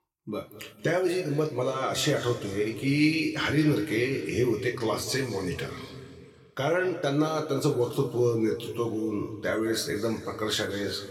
त्यावेळी गमत मला अशी आठवते की नरके हे होते क्लासचे मॉनिटर कारण त्यांना त्यांचं वक्तृत्व नेतृत्व गुण त्यावेळेस एकदम प्रकर्षाने